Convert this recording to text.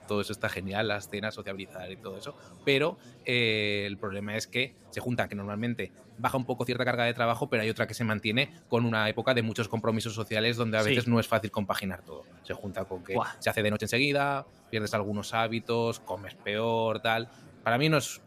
Todo eso está genial, las cenas, sociabilizar y todo eso. Pero eh, el problema es que se juntan, que normalmente baja un poco cierta carga de trabajo, pero hay otra que se mantiene con una época de muchos compromisos sociales donde a veces sí. no es fácil compaginar todo. Se junta con que Guau. se hace de noche enseguida, pierdes algunos hábitos, comes peor, tal. Para mí no es